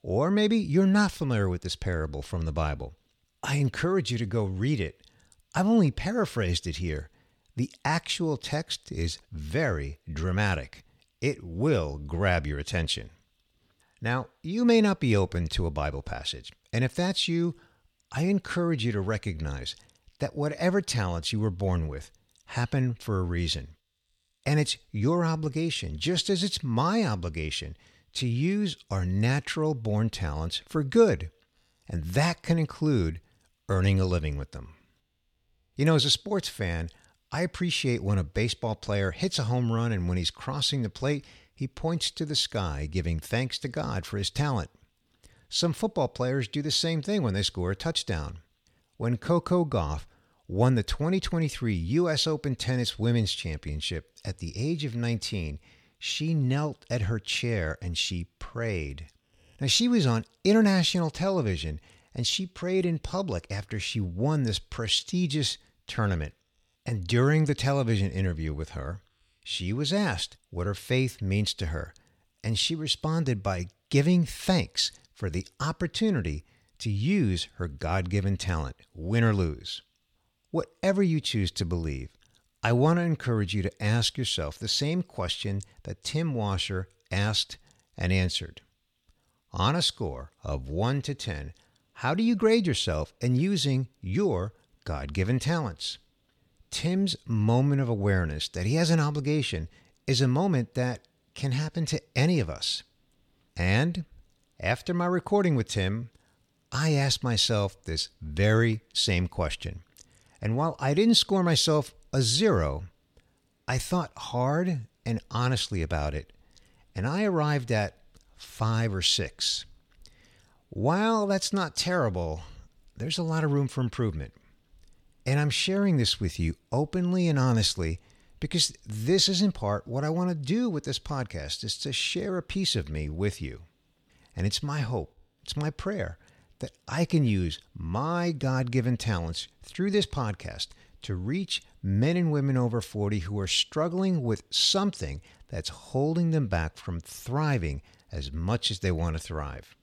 Or maybe you're not familiar with this parable from the Bible. I encourage you to go read it. I've only paraphrased it here. The actual text is very dramatic. It will grab your attention. Now, you may not be open to a Bible passage, and if that's you, I encourage you to recognize that whatever talents you were born with happen for a reason. And it's your obligation, just as it's my obligation, to use our natural born talents for good. And that can include earning a living with them. You know, as a sports fan, I appreciate when a baseball player hits a home run, and when he's crossing the plate, he points to the sky, giving thanks to God for his talent. Some football players do the same thing when they score a touchdown. When Coco Gauff won the twenty twenty three U.S. Open Tennis Women's Championship at the age of nineteen, she knelt at her chair and she prayed. Now she was on international television, and she prayed in public after she won this prestigious tournament. And during the television interview with her, she was asked what her faith means to her, and she responded by giving thanks for the opportunity to use her God given talent, win or lose. Whatever you choose to believe, I want to encourage you to ask yourself the same question that Tim Washer asked and answered. On a score of 1 to 10, how do you grade yourself in using your God given talents? Tim's moment of awareness that he has an obligation is a moment that can happen to any of us. And after my recording with Tim, I asked myself this very same question. And while I didn't score myself a zero, I thought hard and honestly about it, and I arrived at five or six. While that's not terrible, there's a lot of room for improvement and i'm sharing this with you openly and honestly because this is in part what i want to do with this podcast is to share a piece of me with you and it's my hope it's my prayer that i can use my god-given talents through this podcast to reach men and women over 40 who are struggling with something that's holding them back from thriving as much as they want to thrive